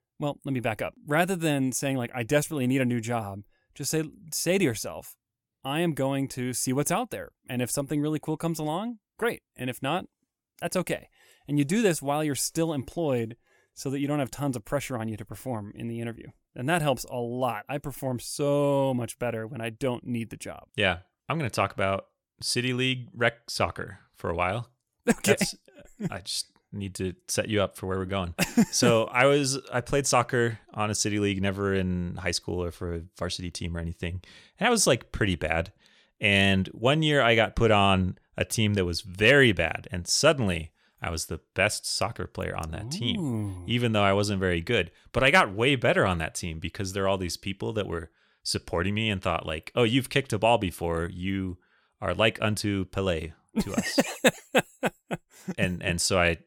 Well, let me back up. Rather than saying like I desperately need a new job, just say say to yourself, I am going to see what's out there, and if something really cool comes along, great. And if not, that's okay. And you do this while you're still employed, so that you don't have tons of pressure on you to perform in the interview. And that helps a lot. I perform so much better when I don't need the job. Yeah, I'm going to talk about city league rec soccer for a while. Okay, I just need to set you up for where we're going. So I was I played soccer on a city league, never in high school or for a varsity team or anything, and I was like pretty bad. And one year I got put on a team that was very bad, and suddenly. I was the best soccer player on that Ooh. team, even though I wasn't very good. But I got way better on that team because there are all these people that were supporting me and thought like, "Oh, you've kicked a ball before. You are like unto Pelé to us." and and so I